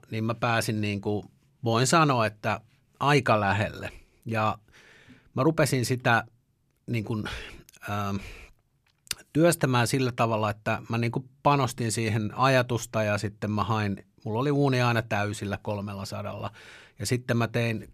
niin mä pääsin niin kuin, voin sanoa, että aika lähelle. Ja mä rupesin sitä niin kuin, äh, työstämään sillä tavalla, että mä niin kuin panostin siihen ajatusta ja sitten mä hain, mulla oli uuni aina täysillä kolmella sadalla. Ja sitten mä tein,